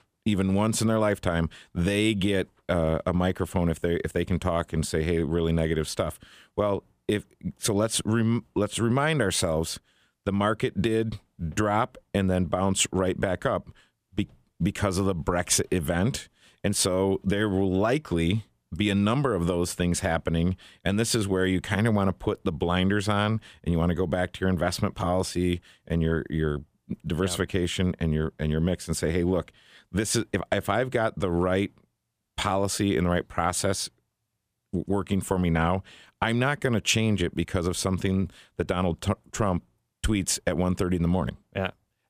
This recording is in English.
even once in their lifetime, they get uh, a microphone if they if they can talk and say hey, really negative stuff. Well, if so, let's rem, let's remind ourselves: the market did drop and then bounce right back up because of the Brexit event and so there will likely be a number of those things happening and this is where you kind of want to put the blinders on and you want to go back to your investment policy and your, your diversification yep. and your and your mix and say hey look this is if if i've got the right policy and the right process working for me now i'm not going to change it because of something that Donald T- Trump tweets at 1:30 in the morning yeah